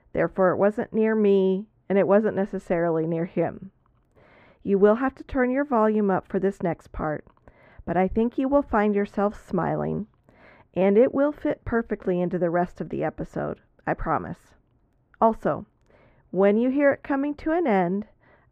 therefore, it wasn't near me, and it wasn't necessarily near him. You will have to turn your volume up for this next part, but I think you will find yourself smiling, and it will fit perfectly into the rest of the episode, I promise. Also, when you hear it coming to an end,